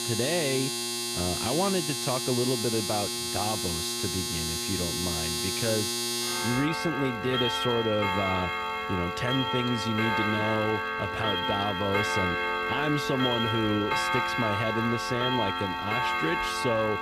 today, uh, I wanted to talk a little bit about Davos to begin, if you don't mind, because you recently did a sort of, uh, you know, 10 things you need to know about Davos, and I'm someone who sticks my head in the sand like an ostrich, so